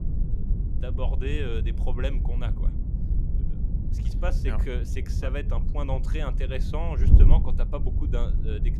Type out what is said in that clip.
euh, d'aborder euh, des problèmes qu'on a quoi. Euh, ce qui se passe, c'est, que, c'est que ça ouais. va être un point d'entrée intéressant, justement, quand tu n'as pas beaucoup euh,